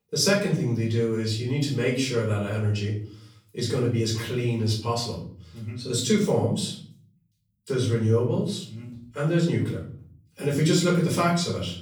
The second thing they do is you need to make sure that energy is going to be as clean as possible. Mm-hmm. So there's two forms. There's renewables mm-hmm. and there's nuclear. And if we just look at the facts of it,